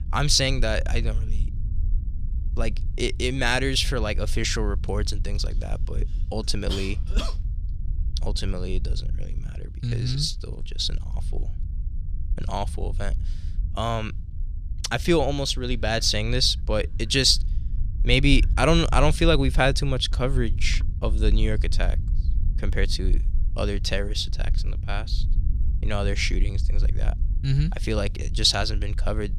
I'm saying that I don't really like it. It matters for like official reports and things like that, but ultimately. Ultimately, it doesn't really matter because mm-hmm. it's still just an awful, an awful event. Um, I feel almost really bad saying this, but it just maybe I don't I don't feel like we've had too much coverage of the New York attacks compared to other terrorist attacks in the past. You know, other shootings, things like that. Mm-hmm. I feel like it just hasn't been covered.